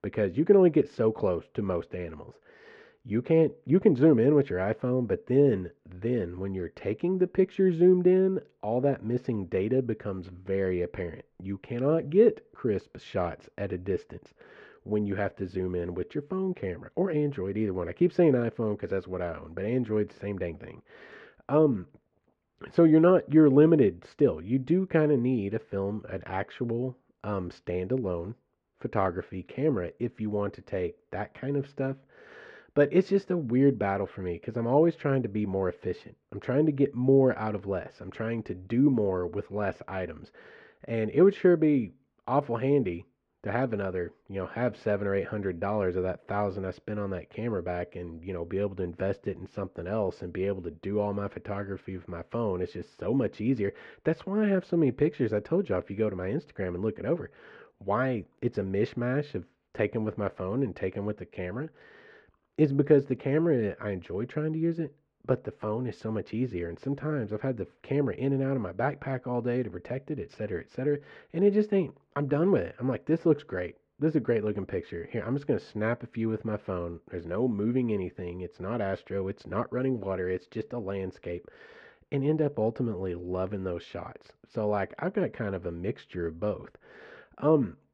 because you can only get so close to most animals you can't you can zoom in with your iphone but then then when you're taking the picture zoomed in all that missing data becomes very apparent you cannot get crisp shots at a distance when you have to zoom in with your phone camera or android either one i keep saying iphone because that's what i own but android same dang thing um so you're not you're limited still you do kind of need a film an actual um standalone Photography camera, if you want to take that kind of stuff. But it's just a weird battle for me because I'm always trying to be more efficient. I'm trying to get more out of less. I'm trying to do more with less items. And it would sure be awful handy. To have another, you know, have seven or eight hundred dollars of that thousand I spent on that camera back and, you know, be able to invest it in something else and be able to do all my photography with my phone. It's just so much easier. That's why I have so many pictures. I told you, if you go to my Instagram and look it over, why it's a mishmash of taking with my phone and taking with the camera is because the camera, I enjoy trying to use it. But the phone is so much easier. And sometimes I've had the camera in and out of my backpack all day to protect it, et cetera, et cetera. And it just ain't I'm done with it. I'm like, this looks great. This is a great looking picture. Here, I'm just gonna snap a few with my phone. There's no moving anything. It's not astro, it's not running water, it's just a landscape. And end up ultimately loving those shots. So like I've got kind of a mixture of both. Um,